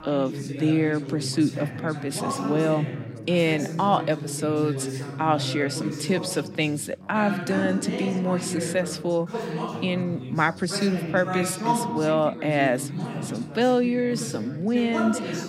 of their pursuit of purpose as well. In all episodes, I'll share some tips of things that I've done to be more successful in my pursuit of purpose as well as some failures some wins